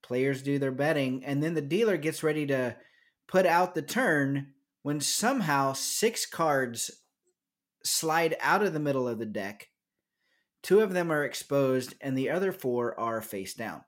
players do their betting. And then the dealer gets ready to put out the turn when somehow six cards slide out of the middle of the deck. Two of them are exposed, and the other four are face down.